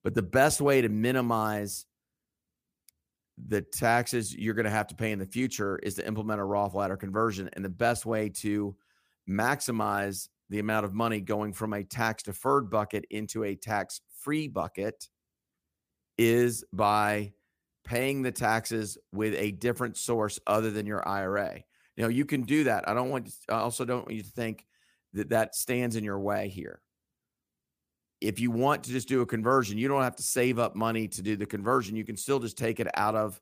But the best way to minimize the taxes you're going to have to pay in the future is to implement a Roth ladder conversion. And the best way to maximize the amount of money going from a tax deferred bucket into a tax free bucket is by. Paying the taxes with a different source other than your IRA. Now, you can do that. I don't want, I also don't want you to think that that stands in your way here. If you want to just do a conversion, you don't have to save up money to do the conversion. You can still just take it out of